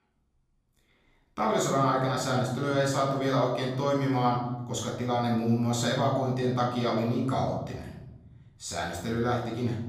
Talvisodan aikana säännöstelyä ei saatu vielä oikein toimimaan, koska tilanne muun muassa evakointien takia oli niin kaoottinen. Säännöstely lähtikin